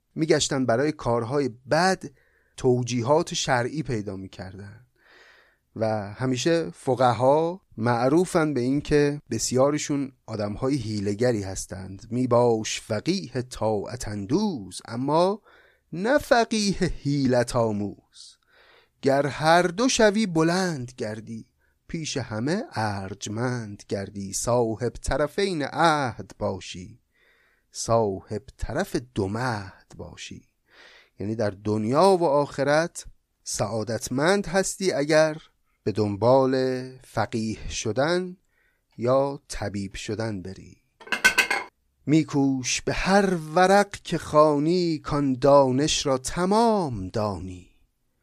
میگشتن برای کارهای بد توجیهات شرعی پیدا میکردن و همیشه فقها ها معروفن به اینکه بسیارشون آدمهای هیلگری هستند میباش فقیه تا اتندوز اما نه فقیه هیلت آموز گر هر دو شوی بلند گردی پیش همه ارجمند گردی صاحب طرفین عهد باشی صاحب طرف دو مهد باشی یعنی در دنیا و آخرت سعادتمند هستی اگر به دنبال فقیه شدن یا طبیب شدن بری میکوش به هر ورق که خانی کان دانش را تمام دانی